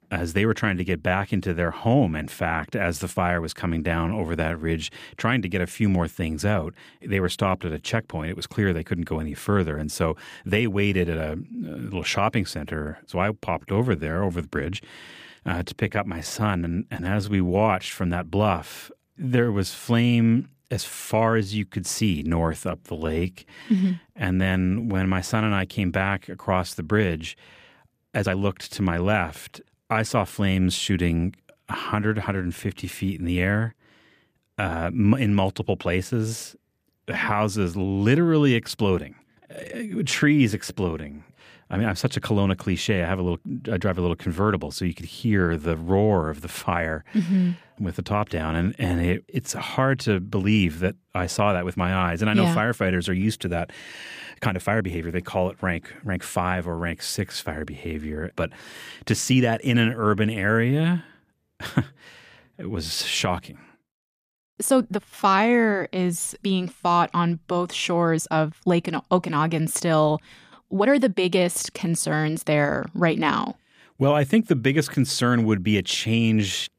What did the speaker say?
As they were trying to get back into their home, in fact, as the fire was coming down over that ridge, trying to get a few more things out, they were stopped at a checkpoint. It was clear they couldn't go any further. And so they waited at a little shopping center. So I popped over there, over the bridge, uh, to pick up my son. And, and as we watched from that bluff, there was flame as far as you could see north up the lake. Mm-hmm. And then when my son and I came back across the bridge, as I looked to my left, I saw flames shooting 100, 150 feet in the air uh, in multiple places, houses literally exploding, Uh, trees exploding. I mean, I'm such a Kelowna cliche. I have a little, I drive a little convertible, so you could hear the roar of the fire mm-hmm. with the top down, and and it, it's hard to believe that I saw that with my eyes. And I know yeah. firefighters are used to that kind of fire behavior. They call it rank rank five or rank six fire behavior. But to see that in an urban area, it was shocking. So the fire is being fought on both shores of Lake Okanagan still. What are the biggest concerns there right now? Well, I think the biggest concern would be a change